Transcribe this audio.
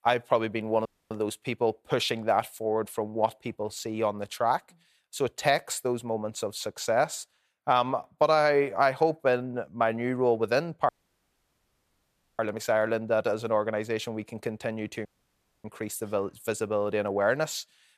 I've probably been one of those people pushing that forward from what people see on the track. So it takes those moments of success. Um, but I, I hope in my new role within Parliament Ireland that as an organisation we can continue to increase the visibility and awareness